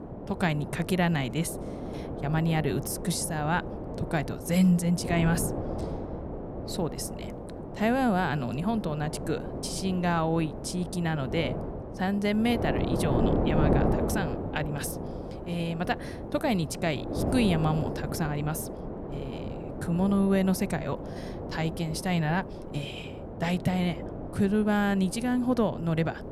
都会に限らないです。山にある美しさは都会と全然違います。そうですね。台湾はあの日本と同じく地震が多い地域なので3 0 0 0メートル以上の山がたくさんあります。えー、また都会に近い低い山もたくさんあります。えー、雲の上の世界を体験したいなら、えー、大体ね、車2時間ほど乗れば